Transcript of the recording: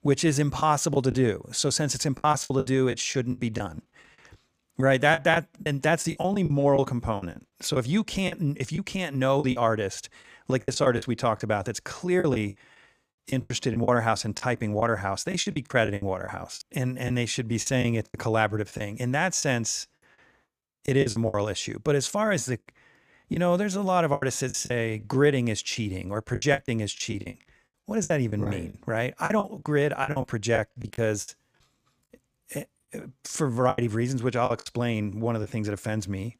which is impossible to do. So since it's impossible to do, it shouldn't be done. Right? That that that's the only moral component. So if you can't if you can't know the artist, like this artist we talked about, that's clearly interested in Waterhouse and typing Waterhouse, they should be crediting Waterhouse and, and they should be saying it's a collaborative thing. In that sense, it is a moral issue. But as far as the you know, there's a lot of artists that say gridding is cheating or projecting is cheating. What does that even right. mean, right? I don't grid, I don't project because, it, for a variety of reasons, which I'll explain one of the things that offends me,